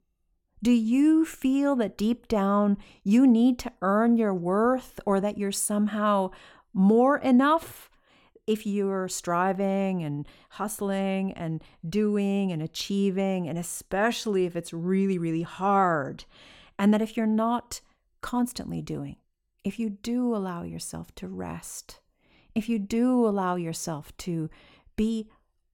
Do you feel that deep down you need to earn your worth or that you're somehow more enough? If you're striving and hustling and doing and achieving, and especially if it's really, really hard, and that if you're not constantly doing, if you do allow yourself to rest, if you do allow yourself to be